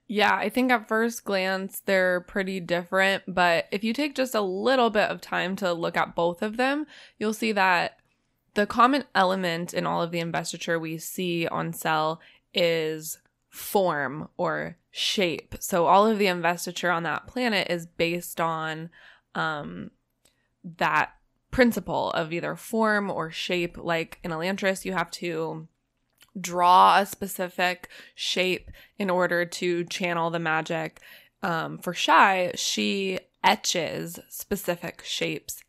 Yeah, I think at first glance they're pretty different. But if you take just a little bit of time to look at both of them, you'll see that the common element in all of the investiture we see on Cell is. Form or shape. So, all of the investiture on that planet is based on um, that principle of either form or shape. Like in Elantris, you have to draw a specific shape in order to channel the magic. Um, for Shy, she etches specific shapes